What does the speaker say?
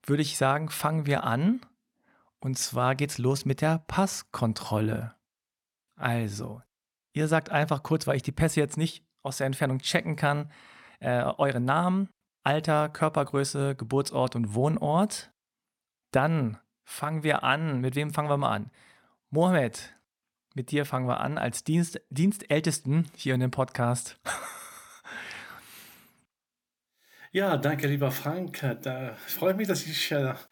würde ich sagen, fangen wir an. Und zwar geht's los mit der Passkontrolle. Also, ihr sagt einfach kurz, weil ich die Pässe jetzt nicht aus der Entfernung checken kann, äh, euren Namen, Alter, Körpergröße, Geburtsort und Wohnort. Dann fangen wir an. Mit wem fangen wir mal an? Mohammed. Mit dir fangen wir an als Dienst, Dienstältesten hier in dem Podcast. ja, danke lieber Frank. Da freue mich, dass ich äh,